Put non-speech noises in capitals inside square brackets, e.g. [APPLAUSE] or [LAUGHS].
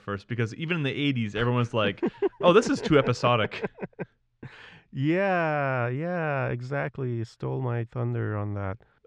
first because even in the 80s everyone was like, "Oh, this is too episodic." [LAUGHS] yeah, yeah, exactly. You stole my thunder on that.